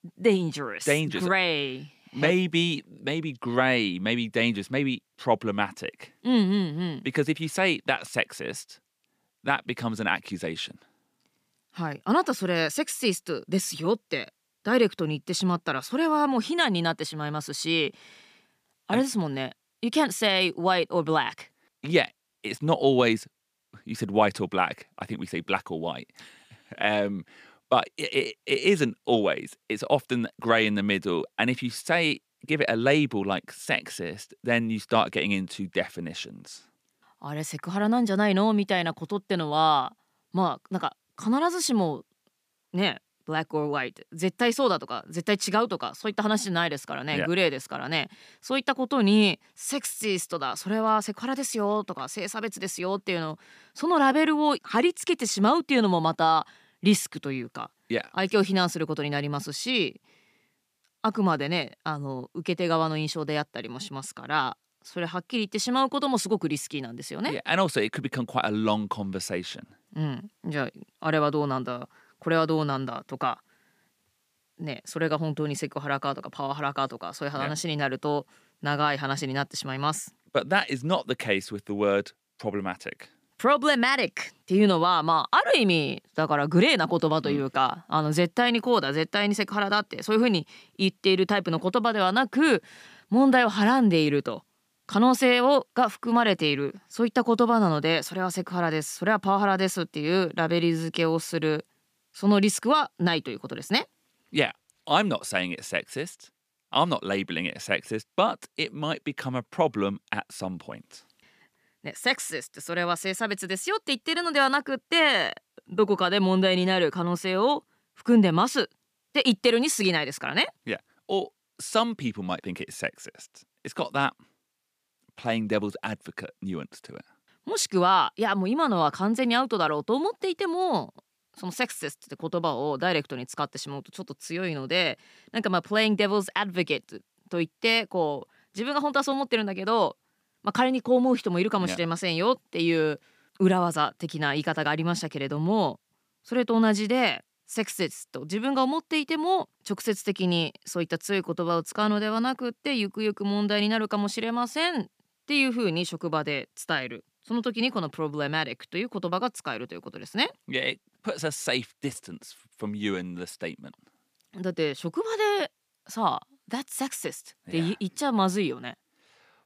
Danger <ous. S 1> dangerous. Dangerous. Maybe, maybe gray, maybe dangerous, maybe problematic, mm because if you say that's sexist, that becomes an accusation you can't say white or black yeah, it's not always you said white or black, I think we say black or white um. But it, it, it あれ、セクハラなんじゃないのみたいなことってのはまあんか必ずしもね black or white 絶対そうだとか絶対違うとかそういった話じゃないですからねグレーですからね <Yeah. S 2> そういったことにセクシストだそれはセクハラですよとか性差別ですよっていうのそのラベルを貼り付けてしまうっていうのもまたリスクというか、yeah. 相手を非難することになりますし、あくまでね、あの受けて側の印象であったりもしますから、それはっきり言ってしまうこともすごくリスキーなんですよね。い、yeah. や、うん、じゃああれはどうなんだ、これはどうなんだとか、ね、それが本当にセクハラかとかパワハラかとか、そういう話になると長い話になってしまいます。But that is not the case with the word problematic. Problematic っていうのは、まあ、ある意味だからグレーな言葉というかあの絶対にこうだ絶対にセクハラだってそういうふうに言っているタイプの言葉ではなく問題をはらんでいると可能性をが含まれているそういった言葉なのでそれはセクハラですそれはパワハラですっていうラベリズけをするそのリスクはないということですね。いや、I'm not saying it's sexist.I'm not labeling it as sexist, but it might become a problem at some point. ね、セクシストそれは性差別ですよって言ってるのではなくってどこかで問題になる可能性を含んでますって言ってるに過ぎないですからね。いや。もしくはいやもう今のは完全にアウトだろうと思っていてもそのセクシストって言葉をダイレクトに使ってしまうとちょっと強いのでなんかまあ「プレインデブルズアド c a ット」と言ってこう自分が本当はそう思ってるんだけど。まあ彼にこう思う人もいるかもしれませんよっていう裏技的な言い方がありましたけれどもそれと同じでセクセスと自分が思っていても直接的にそういった強い言葉を使うのではなくってゆくゆく問題になるかもしれませんっていうふうに職場で伝えるその時にこのプロブレマティックという言葉が使えるということですねだって職場でさ That's sexist って言,、yeah. 言っちゃまずいよね